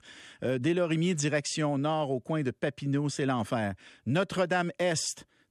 Euh, Délorimier, direction nord, au coin de Papineau, c'est l'enfer. Notre-Dame-Est,